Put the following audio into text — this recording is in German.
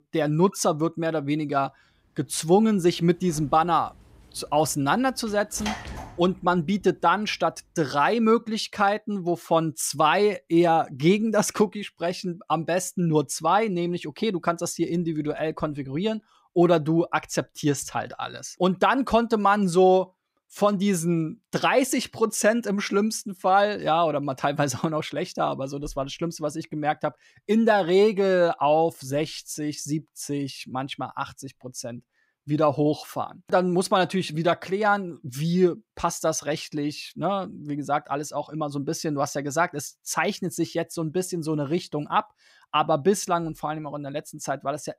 der Nutzer wird mehr oder weniger gezwungen, sich mit diesem Banner zu- auseinanderzusetzen. Und man bietet dann statt drei Möglichkeiten, wovon zwei eher gegen das Cookie sprechen, am besten nur zwei, nämlich, okay, du kannst das hier individuell konfigurieren oder du akzeptierst halt alles. Und dann konnte man so. Von diesen 30 Prozent im schlimmsten Fall, ja, oder mal teilweise auch noch schlechter, aber so, das war das Schlimmste, was ich gemerkt habe, in der Regel auf 60, 70, manchmal 80 Prozent wieder hochfahren. Dann muss man natürlich wieder klären, wie passt das rechtlich. ne? Wie gesagt, alles auch immer so ein bisschen. Du hast ja gesagt, es zeichnet sich jetzt so ein bisschen so eine Richtung ab, aber bislang und vor allem auch in der letzten Zeit, war das ja